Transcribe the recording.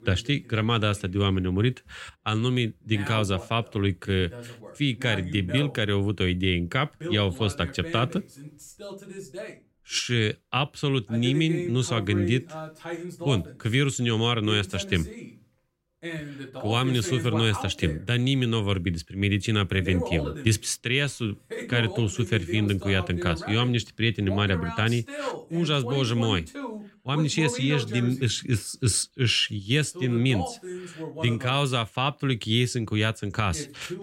Dar știi, grămada asta de oameni au murit, al numit din cauza faptului că fiecare debil care a avut o idee în cap, ea a fost acceptată și absolut nimeni nu s-a gândit bun, că virusul ne omoară, noi asta știm. Că oamenii suferă, noi asta știm. Dar nimeni nu a vorbit despre medicina preventivă, despre stresul care tu îl suferi fiind încuiat în casă. Eu am niște prieteni în Marea Britanie, ujați boja moi. Oamenii și ei ești, ești își, își, își, își ies, din minți din cauza faptului că ei sunt încuiați în casă.